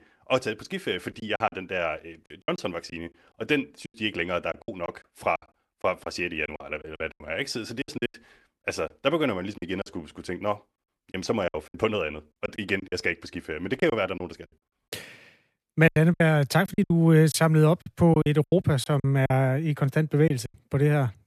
og tage på skiferie, fordi jeg har den der øh, Johnson-vaccine, og den synes de ikke længere, der er god nok fra, fra, fra 6. januar, eller hvad det nu er. ikke Så det er sådan lidt, altså, der begynder man ligesom igen at skulle, skulle tænke, nå, jamen, så må jeg jo finde på noget andet. Og igen, jeg skal ikke på skiferie, men det kan jo være, at der er nogen, der skal det. Mads Anneberg, tak fordi du øh, samlede op på et Europa, som er i konstant bevægelse på det her